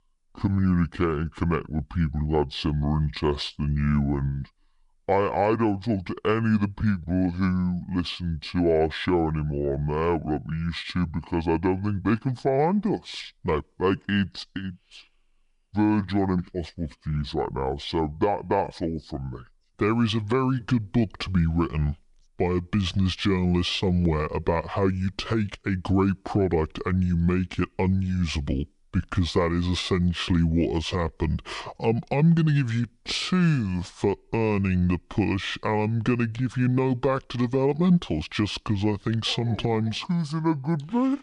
communicate and connect with people who had similar interests than you and I, I don't talk to any of the people who listen to our show anymore on there what we used to because I don't think they can find us. No. Like it's it's verge on impossible to use right now. So that that's all from me. There is a very good book to be written by a business journalist somewhere about how you take a great product and you make it unusable because that is essentially what has happened um, i'm going to give you two for earning the push and i'm going to give you no back to developmentals just because i think sometimes. Oh, who's in a good mood